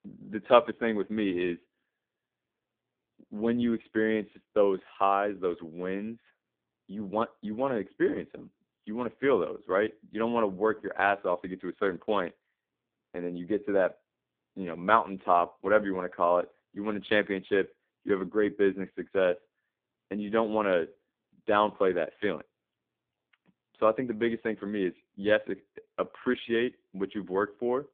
the toughest thing with me is when you experience those highs, those wins, you want you want to experience them. You want to feel those, right? You don't want to work your ass off to get to a certain point and then you get to that, you know, mountaintop, whatever you want to call it. You win a championship, you have a great business success and you don't want to downplay that feeling. So I think the biggest thing for me is yes, appreciate what you've worked for.